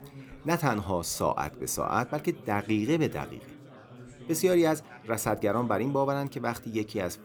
نه تنها ساعت به ساعت بلکه دقیقه به دقیقه بسیاری از رصدگران بر این باورند که وقتی یکی از